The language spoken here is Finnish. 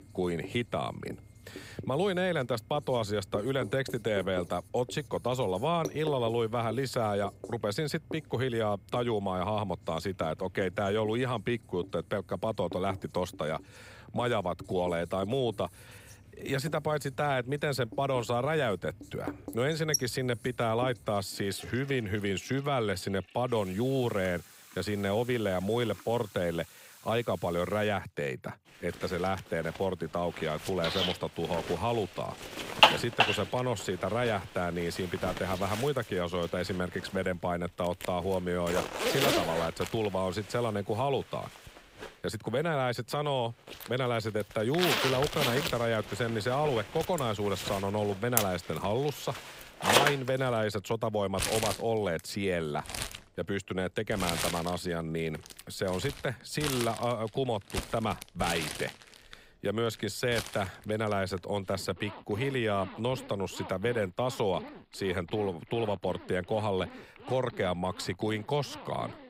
kuin hitaammin. Mä luin eilen tästä patoasiasta Ylen teksti otsikko tasolla vaan. Illalla luin vähän lisää ja rupesin sitten pikkuhiljaa tajumaan ja hahmottaa sitä, että okei, tämä ei ollut ihan pikkujuttu että pelkkä patoto lähti tosta ja majavat kuolee tai muuta. Ja sitä paitsi tämä, että miten sen padon saa räjäytettyä. No ensinnäkin sinne pitää laittaa siis hyvin, hyvin syvälle sinne padon juureen ja sinne oville ja muille porteille aika paljon räjähteitä että se lähtee ne portit aukia, ja tulee semmoista tuhoa kuin halutaan. Ja sitten kun se panos siitä räjähtää, niin siinä pitää tehdä vähän muitakin asioita, esimerkiksi vedenpainetta ottaa huomioon ja sillä tavalla, että se tulva on sitten sellainen kuin halutaan. Ja sitten kun venäläiset sanoo, venäläiset, että juu, kyllä Ukraina itse räjäytti sen, niin se alue kokonaisuudessaan on ollut venäläisten hallussa. Vain venäläiset sotavoimat ovat olleet siellä ja pystyneet tekemään tämän asian, niin se on sitten sillä kumottu tämä väite. Ja myöskin se, että venäläiset on tässä pikkuhiljaa nostanut sitä veden tasoa siihen tulvaporttien kohalle korkeammaksi kuin koskaan